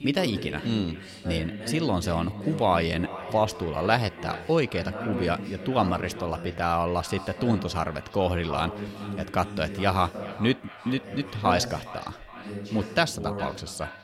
mitä ikinä, hmm. niin silloin se on kuvaajien vastuulla lähettää oikeita kuvia, ja tuomaristolla pitää olla sitten tuntosarvet kohdillaan, että katso, että jaha, nyt, nyt, nyt haiskahtaa. Mutta tässä tapauksessa